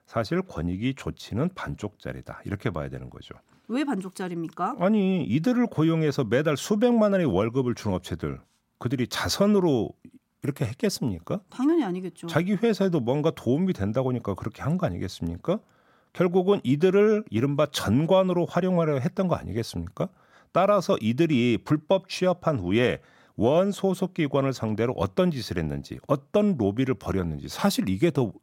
사실 권익이 조치는 반쪽짜리다 이렇게 봐야 되는 거죠. 왜 반쪽짜리입니까? 아니 이들을 고용해서 매달 수백만 원의 월급을 준 업체들. 그들이 자선으로 이렇게 했겠습니까? 당연히 아니겠죠. 자기 회사에도 뭔가 도움이 된다고니까 하 그렇게 한거 아니겠습니까? 결국은 이들을 이른바 전관으로 활용하려 했던 거 아니겠습니까? 따라서 이들이 불법 취업한 후에 원 소속 기관을 상대로 어떤 짓을 했는지, 어떤 로비를 벌였는지 사실 이게 더